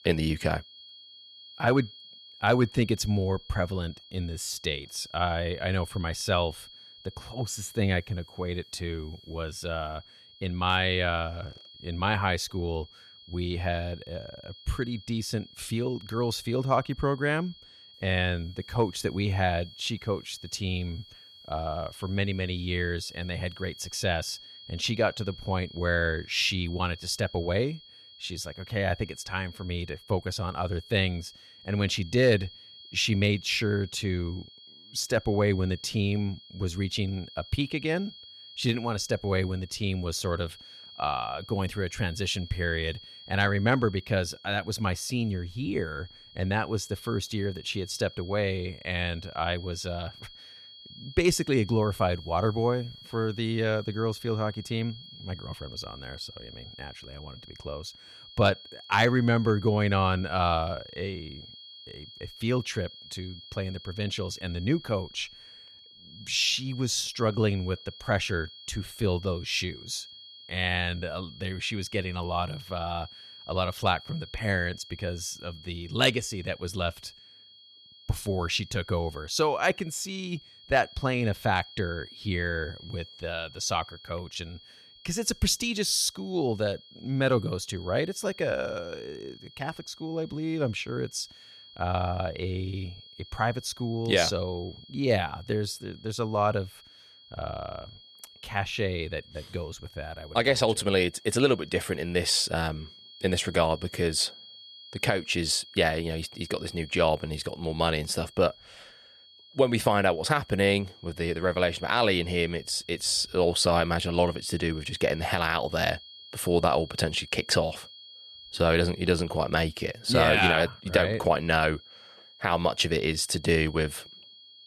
in the UK. I would, I would think it's more prevalent in the states. I I know for myself. The closest thing I can equate it to was uh, in my uh, in my high school, we had a pretty decent field girls field hockey program, and the coach that we had, she coached the team uh, for many many years, and they had great success. And she got to the point where she wanted to step away. She's like, okay, I think it's time for me to focus on other things. And when she did, she made sure to step away when the team was reaching a peak again. She didn't want to step away when the team was sort of uh, going through a transition period. And I remember because that was my senior year and that was the first year that she had stepped away. And I was uh, basically a glorified water boy for the, uh, the girls field hockey team. My girlfriend was on there. So, I mean, naturally I wanted to be close, but I remember going on uh, a, a, a field trip to play in the provincials and the new coach she was struggling with the pressure to fill those shoes and uh, there she was getting a lot of uh, a lot of flack from the parents because of the legacy that was left before she took over so i can see that playing a factor here with uh, the soccer coach and because it's a prestigious school that meadow goes to right it's like a, a Catholic school i believe i'm sure it's uh a a private school yeah. so yeah there's there's a lot of uh cachet that that goes with that i, would I guess ultimately it's, it's a little bit different in this um in this regard because the coach is yeah you know he's, he's got this new job and he's got more money and stuff but when we find out what's happening with the the revelation of ali and him it's it's also i imagine a lot of it's to do with just getting the hell out of there before that all potentially kicks off so he doesn't he doesn't quite make it. So, yeah, you know, you right. don't quite know how much of it is to do with